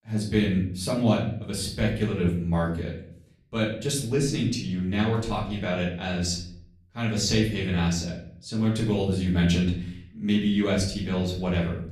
has been somewhat of a speculative market. But just listening to you, now we're talking about it as kind of a safe haven asset, similar to gold, as you've mentioned, maybe UST bills, whatever.